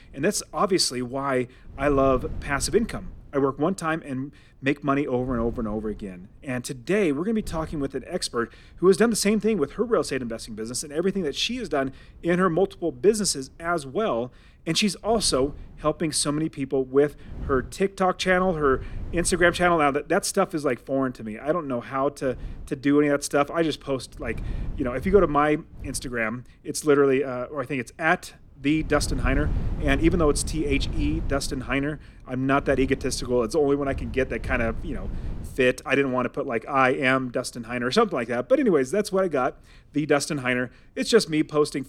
And that's obviously why I love passive income. I work one time and make money over and over and over again. And today we're going to be talking with an expert who has done the same thing with her real estate investing business and everything that she has done in her multiple businesses as well. And she's also helping so many people with. Her TikTok channel, her Instagram channel. Now that that stuff is like foreign to me. I don't know how to to do any of that stuff. I just post like, you know, if you go to my Instagram, it's literally, uh, or I think it's at the Dustin Heiner. And even though it's T H E Dustin Heiner, I'm not that egotistical. It's the only one I can get that kind of, you know, fit. I didn't want to put like I am Dustin Heiner or something like that. But anyways, that's what I got. The Dustin Heiner. It's just me posting